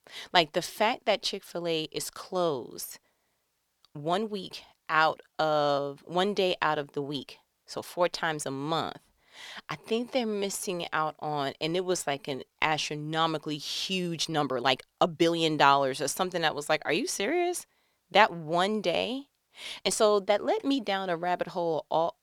Like the fact that Chick-fil-A is closed one week out of, one day out of the week, so four times a month, I think they're missing out on, and it was like an astronomically huge number, like a billion dollars or something that was like, are you serious? That one day. And so that led me down a rabbit hole, all,